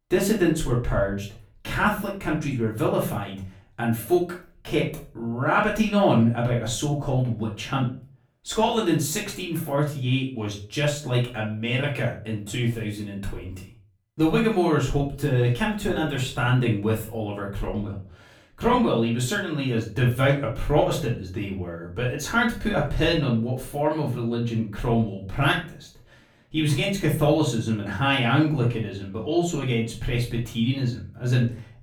dissidents were purged, Catholic countries were vilified, and folk kept rabbiting on about a so called witch hunt. Scotland in 1648 was just like America in 2020. The Whigamores hoped to come to an understanding with Oliver Cromwell. Cromwell, he was certainly as devout a Protestant as they were, but it's hard to put a pin on what form of religion Cromwell practised. He was against Catholicism and high Anglicanism, but also against Presbyterianism. As an